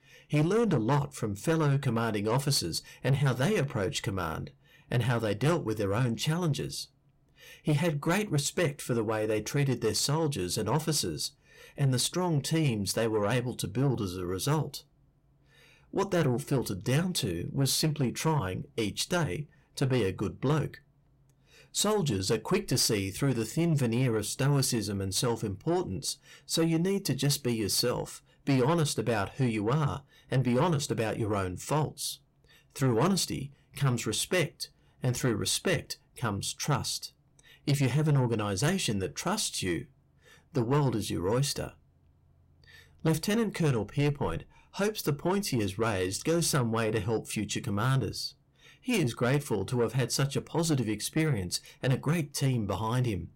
He learned a lot from fellow commanding officers and how they approached command and how they dealt with their own challenges. He had great respect for the way they treated their soldiers and officers and the strong teams they were able to build as a result. What that all filtered down to was simply trying, each day, to be a good bloke, soldiers are quick to see through the thin veneer of stoicism and self importance, so you need to just be yourself, be honest about who you are, and be honest about your own faults. Through honesty comes respect, and through respect comes trust. If you have an organisation that trusts you, the world is your oyster. Lieutenant Colonel Pierpoint hopes the points he has raised go some way to help future commanders. He is grateful to have had such a positive experience and a great team behind him,